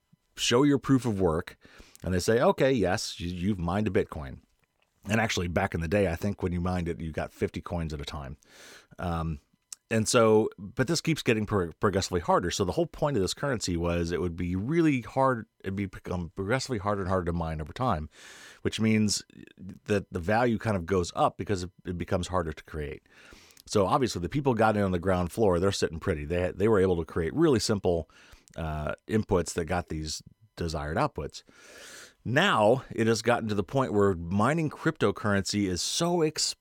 show your proof of work, and they say okay yes you, you've mined a bitcoin, and actually back in the day I think when you mined it you got fifty coins at a time. Um, and so, but this keeps getting progressively harder. So the whole point of this currency was it would be really hard; it'd become progressively harder and harder to mine over time, which means that the value kind of goes up because it becomes harder to create. So obviously, the people got in on the ground floor; they're sitting pretty. They they were able to create really simple uh, inputs that got these desired outputs now it has gotten to the point where mining cryptocurrency is so